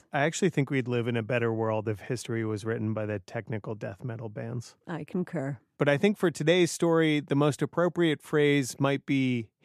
I actually think we'd live in a better world if history was written by the technical death metal bands. I concur. But I think for today's story, the most appropriate phrase might be,